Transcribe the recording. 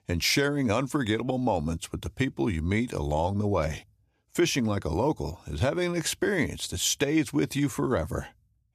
and sharing unforgettable moments with the people you meet along the way. Fishing like a local is having an experience that stays with you forever.